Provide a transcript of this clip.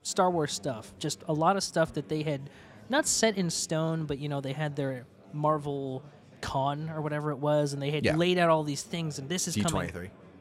star wars stuff just a lot of stuff that they had not set in stone but you know they had their marvel con or whatever it was and they had yeah. laid out all these things and this is G-23. coming